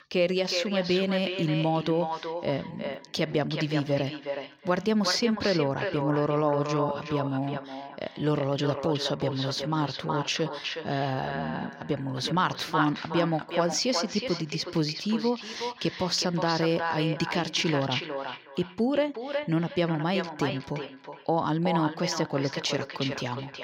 che riassume bene il modo ehm, che abbiamo di vivere. Guardiamo sempre l'ora, abbiamo l'orologio, abbiamo eh, l'orologio da polso, abbiamo lo smartwatch, ehm, abbiamo lo smartphone, abbiamo qualsiasi tipo di dispositivo che possa andare a indicarci l'ora. Eppure non abbiamo mai il tempo, o almeno questo è quello che ci raccontiamo.